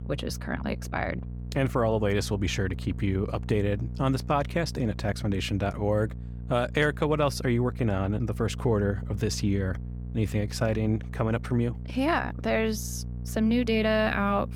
which is currently expired and for all the latest we'll be sure to keep you updated on this podcast at taxfoundation.org uh, erica what else are you working on in the first quarter of this year anything exciting coming up from you yeah there's some new data out